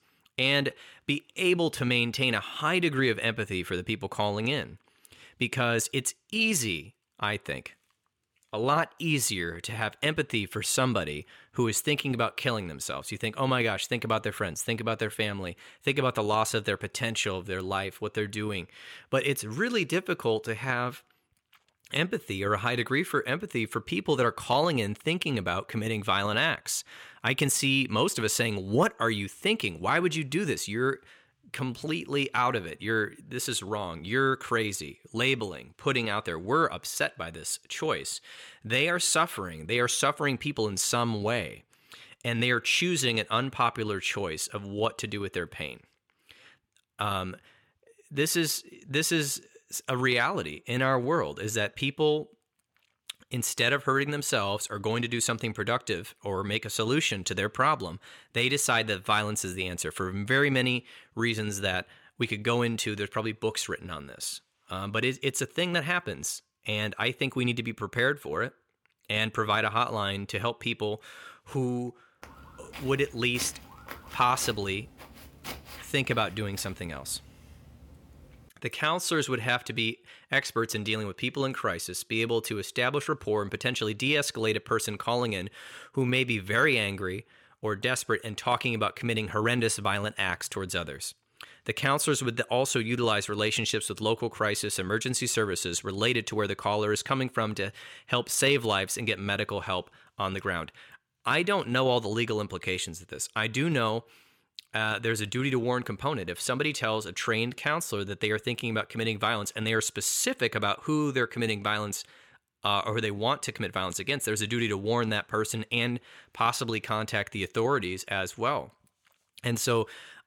and be able to maintain a high degree of empathy for the people calling in because it's easy i think a lot easier to have empathy for somebody who is thinking about killing themselves you think oh my gosh think about their friends think about their family think about the loss of their potential of their life what they're doing but it's really difficult to have Empathy or a high degree for empathy for people that are calling in thinking about committing violent acts. I can see most of us saying, What are you thinking? Why would you do this? You're completely out of it. You're this is wrong. You're crazy. Labeling, putting out there, we're upset by this choice. They are suffering, they are suffering people in some way, and they are choosing an unpopular choice of what to do with their pain. Um, this is this is. A reality in our world is that people, instead of hurting themselves or going to do something productive or make a solution to their problem, they decide that violence is the answer for very many reasons that we could go into. There's probably books written on this, um, but it's, it's a thing that happens. And I think we need to be prepared for it and provide a hotline to help people who would at least possibly think about doing something else. The counselors would have to be experts in dealing with people in crisis, be able to establish rapport and potentially de escalate a person calling in who may be very angry or desperate and talking about committing horrendous violent acts towards others. The counselors would also utilize relationships with local crisis emergency services related to where the caller is coming from to help save lives and get medical help on the ground. I don't know all the legal implications of this. I do know. Uh, There's a duty to warn component. If somebody tells a trained counselor that they are thinking about committing violence and they are specific about who they're committing violence uh, or who they want to commit violence against, there's a duty to warn that person and possibly contact the authorities as well. And so